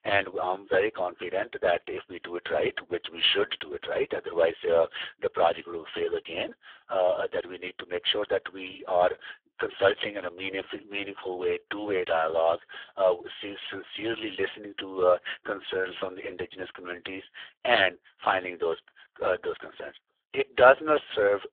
and I'm very confident that if we do it right, which we should do it right, otherwise uh, the project will fail again. Uh, that we need to make sure that we are consulting in a meaningful, meaningful way, two way dialogue, uh, sincerely listening to uh, concerns from the indigenous communities and finding those, uh, those concerns. It does not serve